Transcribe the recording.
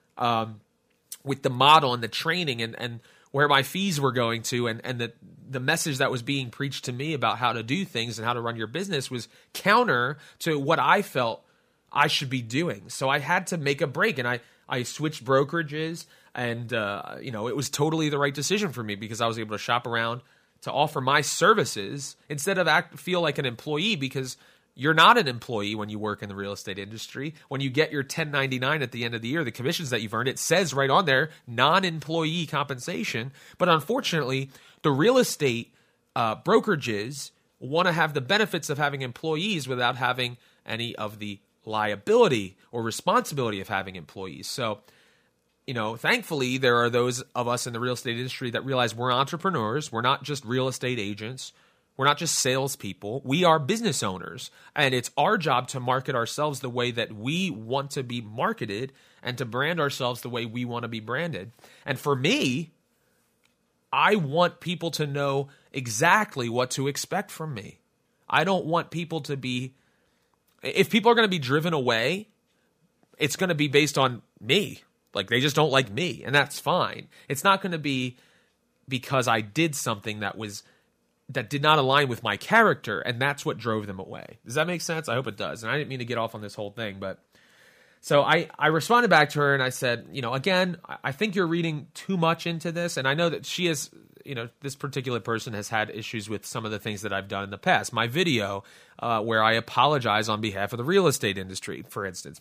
um, with the model and the training and, and where my fees were going to, and and the, the message that was being preached to me about how to do things and how to run your business was counter to what I felt I should be doing. So I had to make a break, and I, I switched brokerages, and uh, you know it was totally the right decision for me because I was able to shop around to offer my services instead of act feel like an employee because. You're not an employee when you work in the real estate industry. When you get your 1099 at the end of the year, the commissions that you've earned, it says right on there, non employee compensation. But unfortunately, the real estate uh, brokerages want to have the benefits of having employees without having any of the liability or responsibility of having employees. So, you know, thankfully, there are those of us in the real estate industry that realize we're entrepreneurs, we're not just real estate agents. We're not just salespeople. We are business owners. And it's our job to market ourselves the way that we want to be marketed and to brand ourselves the way we want to be branded. And for me, I want people to know exactly what to expect from me. I don't want people to be. If people are going to be driven away, it's going to be based on me. Like they just don't like me. And that's fine. It's not going to be because I did something that was. That did not align with my character, and that's what drove them away. Does that make sense? I hope it does. And I didn't mean to get off on this whole thing, but so I, I responded back to her and I said, you know, again, I think you're reading too much into this. And I know that she is, you know, this particular person has had issues with some of the things that I've done in the past. My video uh, where I apologize on behalf of the real estate industry, for